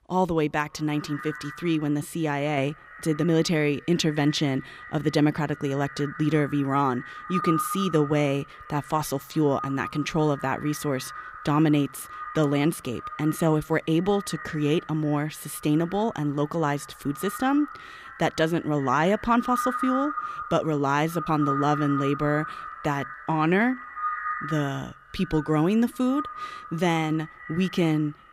all the way back to 1953 when the CIA did the military intervention of the democratically elected leader of Iran. You can see the way that fossil fuel and that control of that resource dominates the landscape. And so if we're able to create a more sustainable and localized food system that doesn't rely upon fossil fuel but relies upon the love and labor that honor the people growing the food, then we can